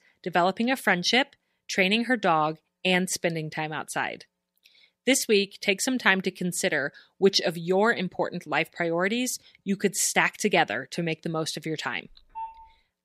developing a friendship, training her dog, and spending time outside. This week, take some time to consider which of your important life priorities you could stack together to make the most of your time.